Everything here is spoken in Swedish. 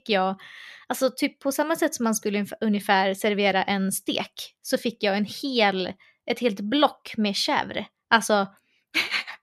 jag, alltså typ på samma sätt som man skulle ungefär servera en stek, så fick jag en hel, ett helt block med chavre. Alltså...